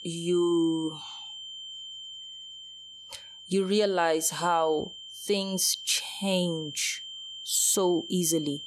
you you realize how things change so easily